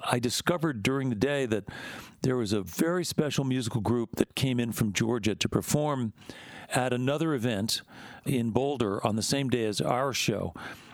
I discovered during the day that there was a very special musical group that came in from Georgia to perform at another event in Boulder on the same day as our show.